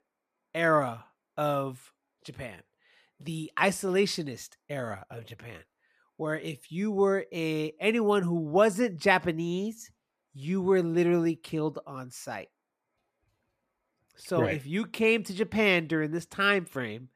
era of Japan, the isolationist era of Japan, where if you were a, anyone who wasn't Japanese, you were literally killed on sight. So right. if you came to Japan during this time frame